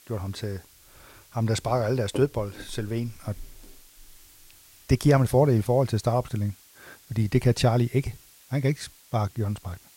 gjort ham til ham, der sparker alle deres dødbold, Selvén, og det giver ham en fordel i forhold til startopstillingen, fordi det kan Charlie ikke. Han kan ikke sparke Jørgen